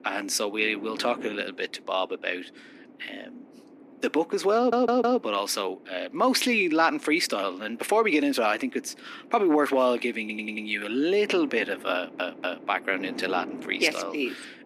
and so we will talk a little bit to Bob about um. The book as well, but also uh, mostly Latin freestyle. And before we get into that, I think it's probably worthwhile giving you a little bit of a background into Latin freestyle. Yes,